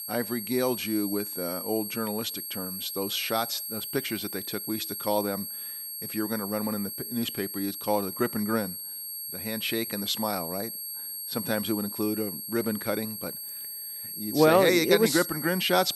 I've regaled you with uh, old journalistic terms. Those shots, those pictures that they took, we used to call them if you were going to run one in the newspaper, you'd call it a grip and grin the handshake and the smile, right? Sometimes it would include a ribbon cutting, but you'd well, say, hey, you got was... any grip and grin shots?